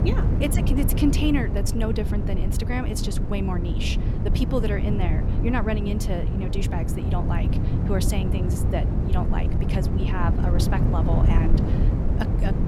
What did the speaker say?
yeah it's a it's a container that's no different than instagram it's just way more niche the people that are in there you're not running into you know douchebags that you don't like who are saying things that you don't like because we have a respect level and a, a